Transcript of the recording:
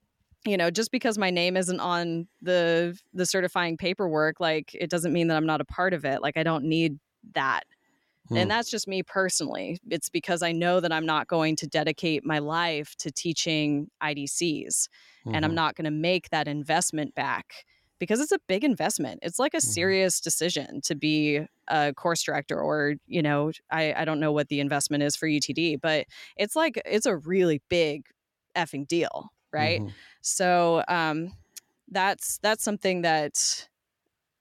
you know just because my name isn't on the the certifying paperwork like it doesn't mean that i'm not a part of it like i don't need that hmm. and that's just me personally it's because i know that i'm not going to dedicate my life to teaching idcs Mm-hmm. And I'm not going to make that investment back because it's a big investment. It's like a mm-hmm. serious decision to be a course director, or you know, I, I don't know what the investment is for UTD, but it's like it's a really big effing deal, right? Mm-hmm. So um, that's that's something that